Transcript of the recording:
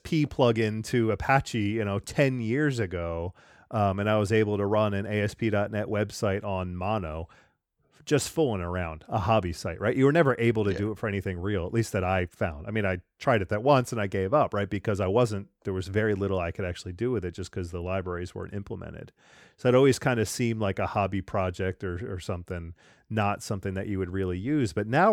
plugin to Apache, you know, ten years ago um, and I was able to run an ASP.net website on mono. Just fooling around, a hobby site, right? You were never able to yeah. do it for anything real, at least that I found. I mean, I tried it that once and I gave up, right? Because I wasn't. There was very little I could actually do with it, just because the libraries weren't implemented. So it always kind of seemed like a hobby project or, or something, not something that you would really use. But now